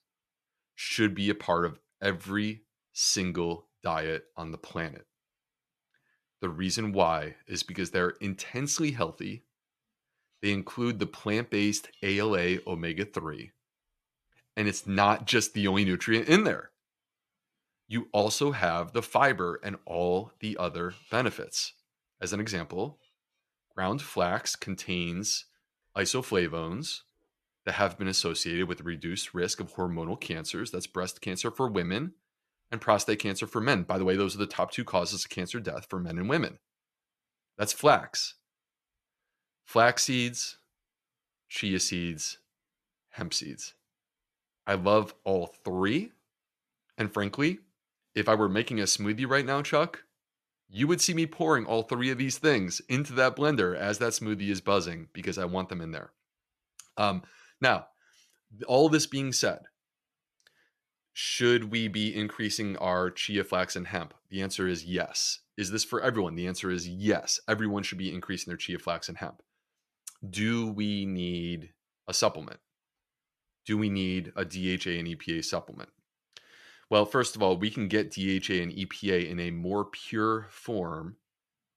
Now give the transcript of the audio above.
should be a part of every single diet on the planet. The reason why is because they're intensely healthy. They include the plant based ALA omega 3, and it's not just the only nutrient in there. You also have the fiber and all the other benefits. As an example, ground flax contains isoflavones that have been associated with reduced risk of hormonal cancers, that's breast cancer for women and prostate cancer for men. By the way, those are the top 2 causes of cancer death for men and women. That's flax. Flax seeds, chia seeds, hemp seeds. I love all three. And frankly, if I were making a smoothie right now, Chuck, you would see me pouring all three of these things into that blender as that smoothie is buzzing because I want them in there. Um now, all of this being said, should we be increasing our chia flax and hemp? The answer is yes. Is this for everyone? The answer is yes. Everyone should be increasing their chia flax and hemp. Do we need a supplement? Do we need a DHA and EPA supplement? Well, first of all, we can get DHA and EPA in a more pure form